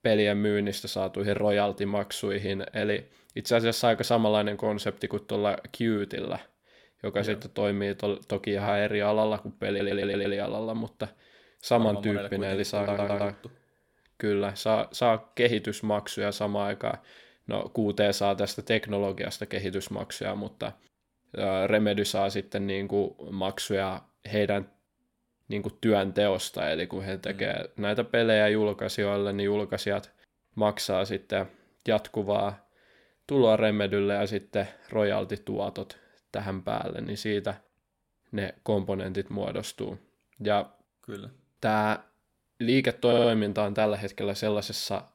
pelien myynnistä saatuihin rojaltimaksuihin, eli itse asiassa aika samanlainen konsepti kuin tuolla Qtillä, joka Jum. sitten toimii tol- toki ihan eri alalla kuin pelialalla, mutta samantyyppinen, Aamman eli saa, kyllä, saa, saa kehitysmaksuja samaan aikaan. No Qt saa tästä teknologiasta kehitysmaksuja, mutta Remedy saa sitten niin kuin maksuja heidän niin työn teosta, eli kun he tekee Jum. näitä pelejä julkaisijoille, niin julkaisijat maksaa sitten jatkuvaa tuloa remedylle ja sitten royaltituotot tähän päälle, niin siitä ne komponentit muodostuu. Ja Kyllä. tämä liiketoiminta on tällä hetkellä sellaisessa